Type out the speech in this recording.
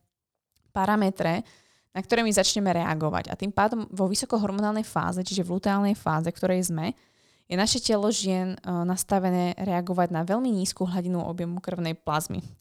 parametre, na ktoré my začneme reagovať. A tým pádom vo vysokohormonálnej fáze, čiže v lutálnej fáze, ktorej sme, je naše telo žien nastavené reagovať na veľmi nízku hladinu objemu krvnej plazmy.